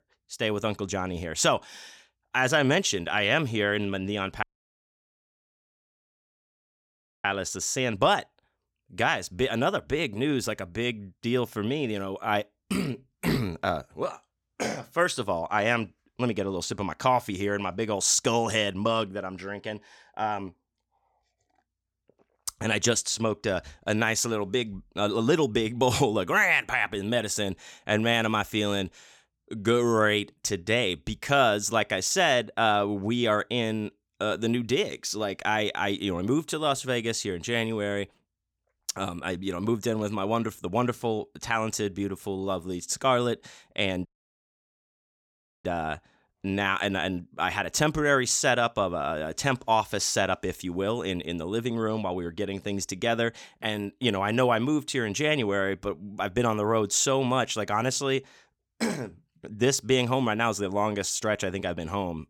Stay with Uncle Johnny here. So, as I mentioned, I am here in my Neon Palace of Sin. But, guys, another big news, like a big deal for me. You know, I. uh Well, first of all, I am. Let me get a little sip of my coffee here in my big old skull head mug that I'm drinking, um, and I just smoked a, a nice little big a little big bowl of in medicine. And man, am I feeling great today? Because, like I said, uh, we are in uh, the new digs. Like I, I you know, I moved to Las Vegas here in January. Um, I you know moved in with my wonderful, the wonderful, talented, beautiful, lovely Scarlet, and. Uh, now and and i had a temporary setup of a, a temp office setup if you will in in the living room while we were getting things together and you know i know i moved here in january but i've been on the road so much like honestly this being home right now is the longest stretch i think i've been home